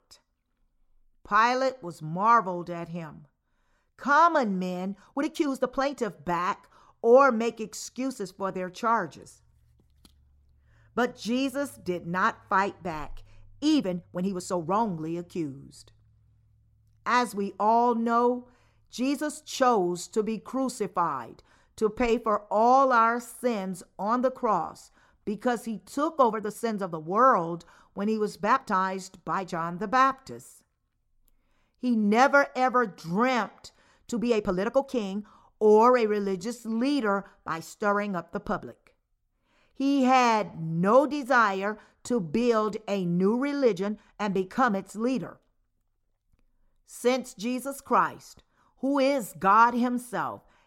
Pilate was marveled at him. Common men would accuse the plaintiff back or make excuses for their charges. But Jesus did not fight back. Even when he was so wrongly accused. As we all know, Jesus chose to be crucified to pay for all our sins on the cross because he took over the sins of the world when he was baptized by John the Baptist. He never ever dreamt to be a political king or a religious leader by stirring up the public. He had no desire to build a new religion and become its leader. Since Jesus Christ, who is God Himself,